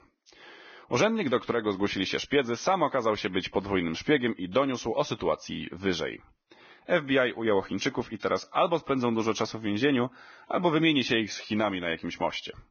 Urzędnik, do którego zgłosili się szpiedzy, sam okazał się być podwójnym szpiegiem i doniósł o sytuacji wyżej. FBI ujął Chińczyków i teraz albo spędzą dużo czasu w więzieniu, albo wymieni się ich z Chinami na jakimś moście.